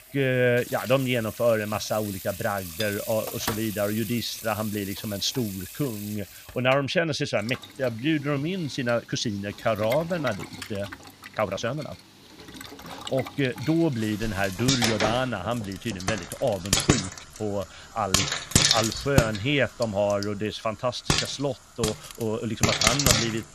eh, ja, de genomför en massa olika bragder och, och så vidare. Och Judistra han blir liksom en stor kung. Och när de känner sig så här mäktiga, bjuder de in sina kusiner, karaverna dit, eh, kaurasönerna. Och då blir den här Durjodana, han blir tydligen väldigt avundsjuk på all, all skönhet de har och dess fantastiska slott och, och, och liksom att han har blivit